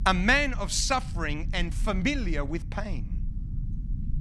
A man of suffering and familiar with pain.